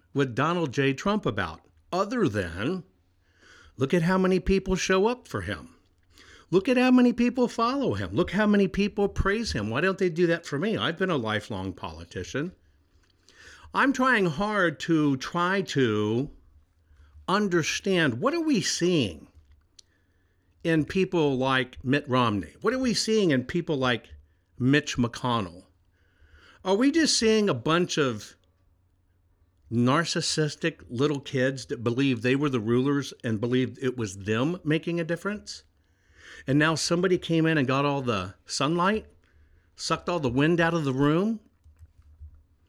with Donald J. Trump about other than look at how many people show up for him? Look at how many people follow him. Look how many people praise him. Why don't they do that for me? I've been a lifelong politician. I'm trying hard to try to understand what are we seeing in people like Mitt Romney? What are we seeing in people like Mitch McConnell? Are we just seeing a bunch of narcissistic little kids that believe they were the rulers and believed it was them making a difference? And now somebody came in and got all the sunlight, sucked all the wind out of the room?